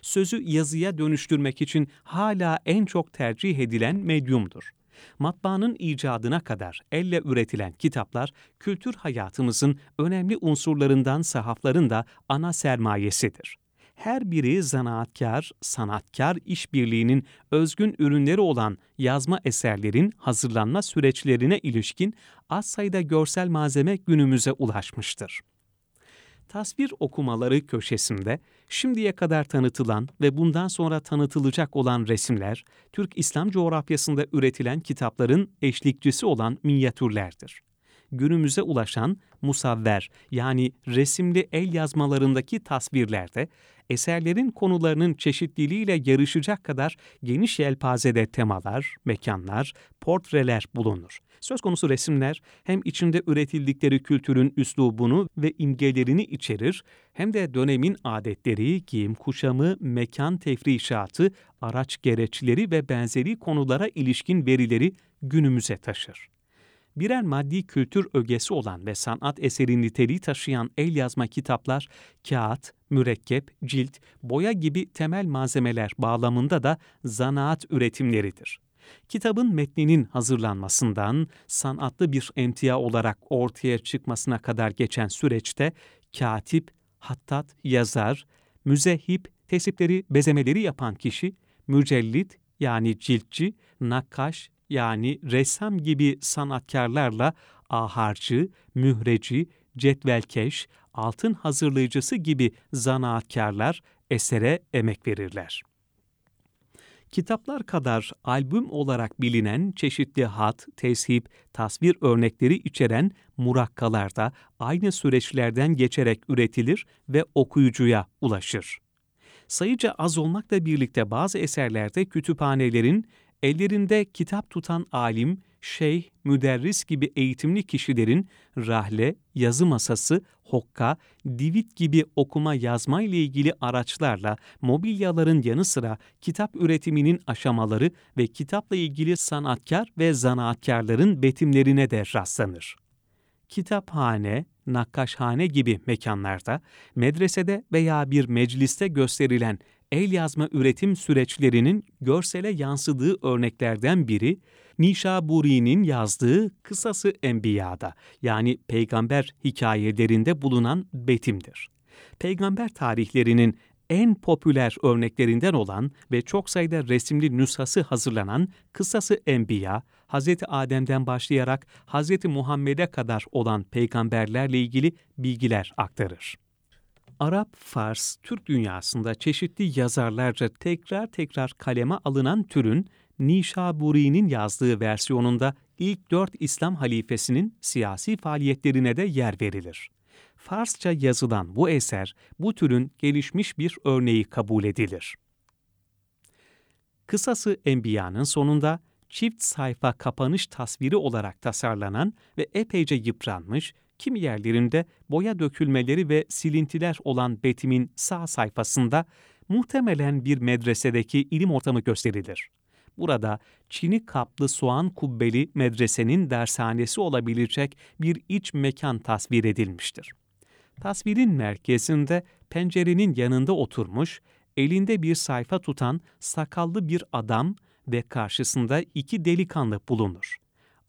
sözü yazıya dönüştürmek için hala en çok tercih edilen medyumdur. Matbaanın icadına kadar elle üretilen kitaplar kültür hayatımızın önemli unsurlarından sahafların da ana sermayesidir. Her biri zanaatkar, sanatkar işbirliğinin özgün ürünleri olan yazma eserlerin hazırlanma süreçlerine ilişkin az sayıda görsel malzeme günümüze ulaşmıştır. Tasvir okumaları köşesinde şimdiye kadar tanıtılan ve bundan sonra tanıtılacak olan resimler Türk İslam coğrafyasında üretilen kitapların eşlikçisi olan minyatürlerdir. Günümüze ulaşan musavver yani resimli el yazmalarındaki tasvirlerde eserlerin konularının çeşitliliğiyle yarışacak kadar geniş yelpazede temalar, mekanlar, portreler bulunur. Söz konusu resimler hem içinde üretildikleri kültürün üslubunu ve imgelerini içerir, hem de dönemin adetleri, giyim kuşamı, mekan tefrişatı, araç gereçleri ve benzeri konulara ilişkin verileri günümüze taşır. Birer maddi kültür ögesi olan ve sanat eseri niteliği taşıyan el yazma kitaplar, kağıt, mürekkep, cilt, boya gibi temel malzemeler bağlamında da zanaat üretimleridir kitabın metninin hazırlanmasından sanatlı bir emtia olarak ortaya çıkmasına kadar geçen süreçte katip, hattat, yazar, müzehip, tesipleri, bezemeleri yapan kişi, mücellit yani ciltçi, nakkaş yani ressam gibi sanatkarlarla aharcı, mühreci, cetvelkeş, altın hazırlayıcısı gibi zanaatkarlar esere emek verirler. Kitaplar kadar albüm olarak bilinen çeşitli hat, teship, tasvir örnekleri içeren murakkalar da aynı süreçlerden geçerek üretilir ve okuyucuya ulaşır. Sayıca az olmakla birlikte bazı eserlerde kütüphanelerin, ellerinde kitap tutan alim, şeyh, müderris gibi eğitimli kişilerin rahle, yazı masası, hokka, divit gibi okuma yazma ile ilgili araçlarla mobilyaların yanı sıra kitap üretiminin aşamaları ve kitapla ilgili sanatkar ve zanaatkarların betimlerine de rastlanır. Kitaphane, nakkaşhane gibi mekanlarda, medresede veya bir mecliste gösterilen el yazma üretim süreçlerinin görsele yansıdığı örneklerden biri, Nişaburi'nin yazdığı kısası Enbiya'da yani peygamber hikayelerinde bulunan betimdir. Peygamber tarihlerinin en popüler örneklerinden olan ve çok sayıda resimli nüshası hazırlanan kısası Enbiya, Hz. Adem'den başlayarak Hz. Muhammed'e kadar olan peygamberlerle ilgili bilgiler aktarır. Arap, Fars, Türk dünyasında çeşitli yazarlarca tekrar tekrar kaleme alınan türün, Nişaburi'nin yazdığı versiyonunda ilk dört İslam halifesinin siyasi faaliyetlerine de yer verilir. Farsça yazılan bu eser, bu türün gelişmiş bir örneği kabul edilir. Kısası Enbiya'nın sonunda, Çift sayfa kapanış tasviri olarak tasarlanan ve epeyce yıpranmış, kimi yerlerinde boya dökülmeleri ve silintiler olan betimin sağ sayfasında muhtemelen bir medresedeki ilim ortamı gösterilir. Burada çini kaplı soğan kubbeli medresenin dershanesi olabilecek bir iç mekan tasvir edilmiştir. Tasvirin merkezinde pencerenin yanında oturmuş, elinde bir sayfa tutan sakallı bir adam ve karşısında iki delikanlı bulunur.